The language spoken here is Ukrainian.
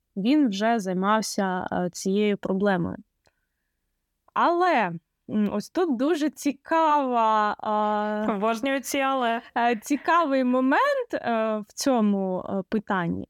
він вже займався цією проблемою. Але ось тут дуже цікавий цікавий момент в цьому питанні,